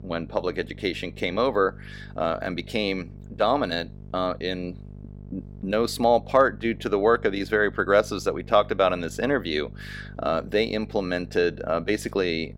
when public education came over uh, and became dominant uh, in no small part due to the work of these very progressives that we talked about in this interview. Uh, they implemented uh, basically